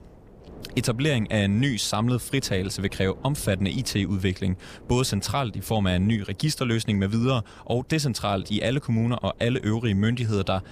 Etablering af en ny samlet fritagelse vil kræve omfattende IT-udvikling, både centralt i form af en ny registerløsning med videre, og decentralt i alle kommuner og alle øvrige myndigheder, der